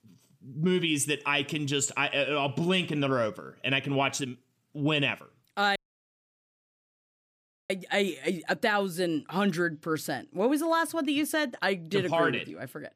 movies that I can just I, I'll blink and they're over, and I can watch them whenever. I, I, I, a thousand hundred percent. What was the last one that you said? I did agree with you. I forget.